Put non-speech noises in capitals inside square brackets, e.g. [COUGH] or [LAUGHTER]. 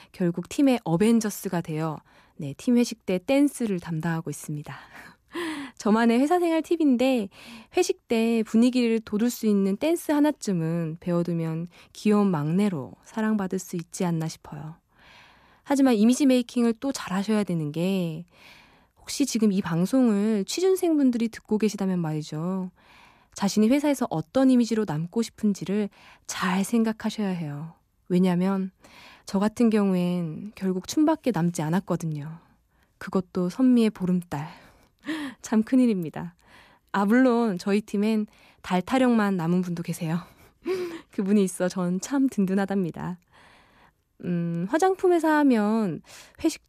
결국 팀의 어벤져스가 되어, 네, 팀 회식 때 댄스를 담당하고 있습니다. [LAUGHS] 저만의 회사 생활 팁인데, 회식 때 분위기를 도룰 수 있는 댄스 하나쯤은 배워두면 귀여운 막내로 사랑받을 수 있지 않나 싶어요. 하지만 이미지 메이킹을 또 잘하셔야 되는 게, 혹시 지금 이 방송을 취준생분들이 듣고 계시다면 말이죠 자신이 회사에서 어떤 이미지로 남고 싶은지를 잘 생각하셔야 해요 왜냐하면 저 같은 경우엔 결국 춤밖에 남지 않았거든요 그것도 선미의 보름달 [LAUGHS] 참 큰일입니다 아 물론 저희 팀엔 달타령만 남은 분도 계세요 [LAUGHS] 그분이 있어 전참 든든하답니다. 음, 화장품 회사 하면